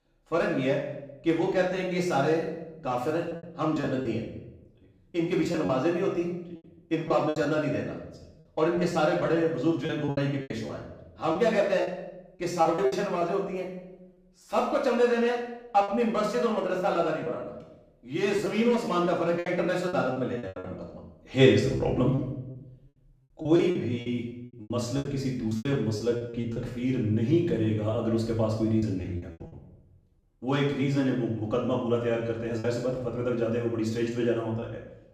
فرق یہ کہ وہ کہتے ہیں کہ یہ سارے کافر ہیں ہم جنتی ہیں ان کے بیچھے نمازیں نہیں ہوتی ان کو آپ نے چندہ نہیں دینا اور ان کے سارے بڑے بزرگ جو ہے گمراہی کے پیش ہوا ہیں ہم کیا کہتے ہیں کہ ساروں کے نمازیں ہوتی ہیں سب کو چندے دینے اپنی مسجد اور مدرسہ ادا نہیں بنانا یہ زمین و سامان کا فرق ہے انٹرنیشنل عدالت میں لے جائیں میرا مقدمہ پرابلم کوئی بھی مسلک کسی دوسرے مسلک کی تکفیر نہیں کرے گا اگر اس کے پاس کوئی ریزن نہیں ہے تو وہ ایک ریزن ہے مقدمہ پورا تیار کرتے ہیں ظاہر سی بات فتوی تک جاتے ہیں وہ بڑی سٹیجز پہ جانا ہوتا ہے